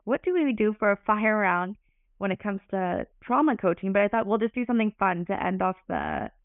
what do we do for a fire round when it comes to trauma coaching? But I thought we'll just do something fun to end off the